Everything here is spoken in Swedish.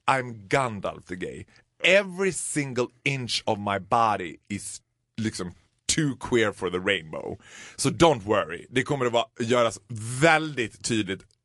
I'm Gandalf the Gay. Every single inch of my body is Liksom too queer for the rainbow. So don't worry, det kommer att vara, göras väldigt tydligt,